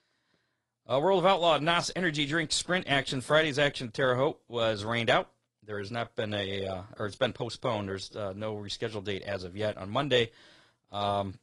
World of Outlaw NAS Energy Drink Sprint Action. Friday's action at Terre Haute was rained out. There has not been a, uh, or it's been postponed. There's uh, no rescheduled date as of yet. On Monday, um,